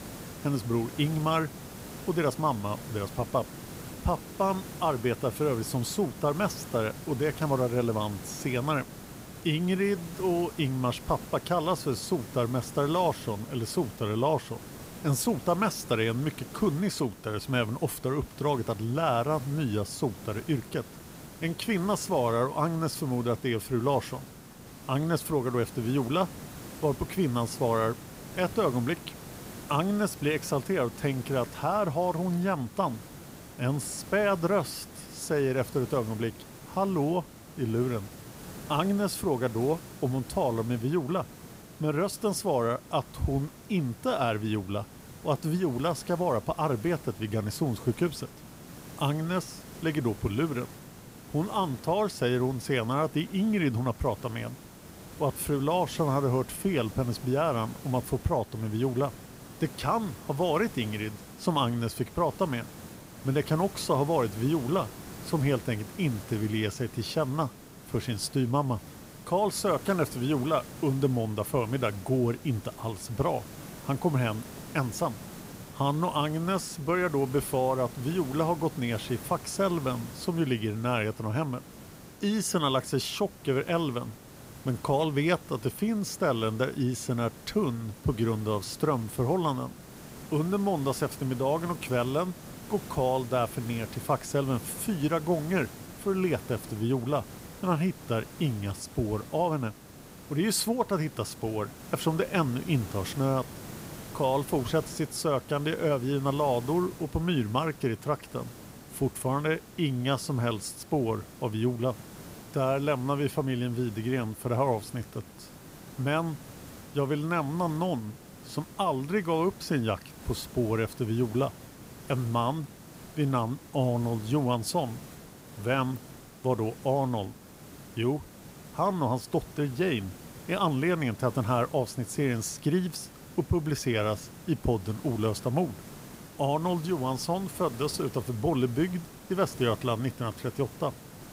hennes bror Ingmar och deras mamma och deras pappa. Pappan arbetar för övrigt som sotarmästare och det kan vara relevant senare. Ingrid och Ingmars pappa kallas för sotarmästare Larsson eller sotare Larsson. En sotarmästare är en mycket kunnig sotare som är även ofta har uppdraget att lära nya sotare yrket. En kvinna svarar och Agnes förmodar att det är fru Larsson. Agnes frågar då efter Viola, varpå kvinnan svarar ett ögonblick Agnes blir exalterad och tänker att här har hon jämtan. En späd röst säger efter ett ögonblick ”Hallå” i luren. Agnes frågar då om hon talar med Viola, men rösten svarar att hon inte är Viola och att Viola ska vara på arbetet vid garnisonssjukhuset. Agnes lägger då på luren. Hon antar, säger hon senare, att det är Ingrid hon har pratat med och att fru Larsson hade hört fel på hennes begäran om att få prata med Viola. Det kan ha varit Ingrid som Agnes fick prata med. Men det kan också ha varit Viola som helt enkelt inte vill ge sig till känna för sin styvmamma. Karls sökande efter Viola under måndag förmiddag går inte alls bra. Han kommer hem ensam. Han och Agnes börjar då befara att Viola har gått ner sig i Faxälven som ju ligger i närheten av hemmet. Isen har lagt sig tjock över älven. Men Karl vet att det finns ställen där isen är tunn på grund av strömförhållanden. Under måndagseftermiddagen och kvällen går Karl därför ner till Faxälven fyra gånger för att leta efter Viola, men han hittar inga spår av henne. Och det är ju svårt att hitta spår eftersom det ännu inte har snöat. Karl fortsätter sitt sökande i övergivna lador och på myrmarker i trakten. Fortfarande inga som helst spår av Viola. Där lämnar vi familjen gren för det här avsnittet. Men, jag vill nämna någon som aldrig gav upp sin jakt på spår efter Viola. En man vid namn Arnold Johansson. Vem var då Arnold? Jo, han och hans dotter Jane är anledningen till att den här avsnittsserien skrivs och publiceras i podden Olösta Mord. Arnold Johansson föddes utanför Bollebygd i Västergötland 1938.